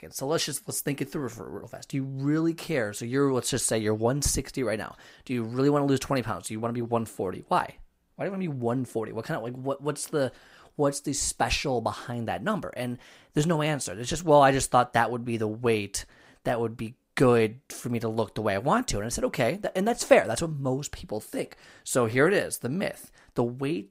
so let's just let's think it through for real fast do you really care so you're let's just say you're 160 right now do you really want to lose 20 pounds do you want to be 140 why why do you want to be 140 what kind of like what what's the what's the special behind that number and there's no answer it's just well i just thought that would be the weight that would be good for me to look the way i want to and i said okay and that's fair that's what most people think so here it is the myth the weight